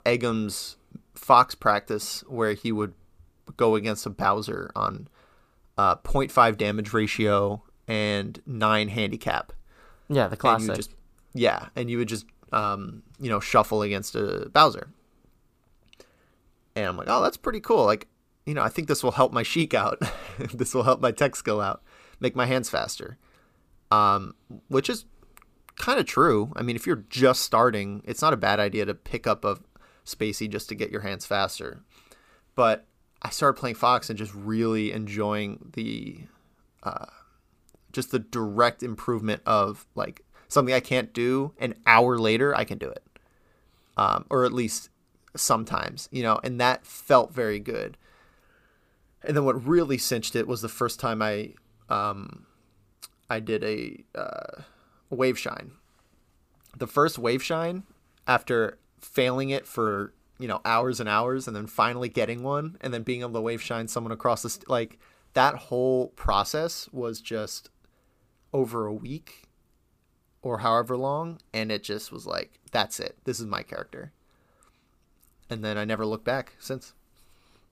Eggum's Fox practice where he would go against a Bowser on uh, 0.5 damage ratio and 9 handicap. Yeah, the classic. And just, yeah, and you would just, um, you know, shuffle against a Bowser. And I'm like, oh, that's pretty cool. Like, you know, I think this will help my chic out. this will help my tech skill out. Make my hands faster. Um, which is kind of true. I mean, if you're just starting, it's not a bad idea to pick up a spacey just to get your hands faster. But I started playing Fox and just really enjoying the, uh, just the direct improvement of like something I can't do an hour later I can do it, um, or at least sometimes. You know, and that felt very good. And then what really cinched it was the first time I, um, I did a, uh, a wave shine. The first wave shine, after failing it for you know hours and hours, and then finally getting one, and then being able to wave shine someone across the st- like that whole process was just over a week, or however long, and it just was like that's it. This is my character, and then I never looked back since.